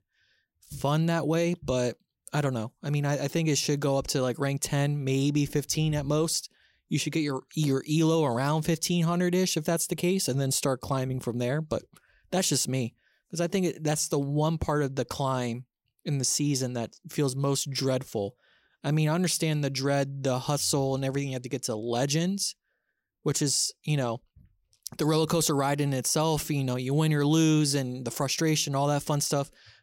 fun that way but I don't know I mean I, I think it should go up to like rank ten maybe fifteen at most you should get your your Elo around fifteen hundred ish if that's the case and then start climbing from there but that's just me because I think that's the one part of the climb in the season that feels most dreadful. I mean, I understand the dread, the hustle, and everything you have to get to legends, which is, you know, the roller coaster ride in itself, you know, you win or lose and the frustration, all that fun stuff.